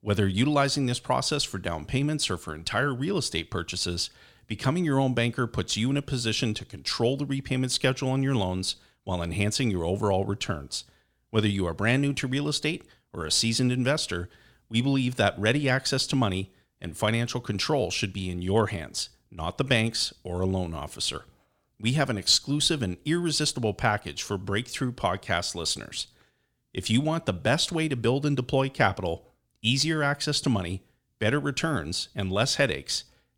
Whether utilizing this process for down payments or for entire real estate purchases, becoming your own banker puts you in a position to control the repayment schedule on your loans while enhancing your overall returns. Whether you are brand new to real estate or a seasoned investor, we believe that ready access to money and financial control should be in your hands. Not the banks or a loan officer. We have an exclusive and irresistible package for Breakthrough Podcast listeners. If you want the best way to build and deploy capital, easier access to money, better returns, and less headaches,